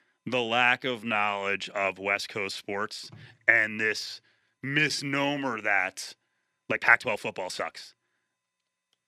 the lack of knowledge of West Coast sports and this misnomer that like Pac-12 football sucks.